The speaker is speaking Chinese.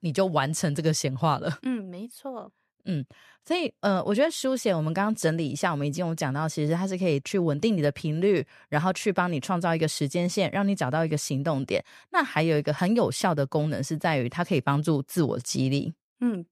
你就完成这个显化了。嗯，没错。嗯，所以呃，我觉得书写，我们刚刚整理一下，我们已经有讲到，其实它是可以去稳定你的频率，然后去帮你创造一个时间线，让你找到一个行动点。那还有一个很有效的功能是在于，它可以帮助自我激励。嗯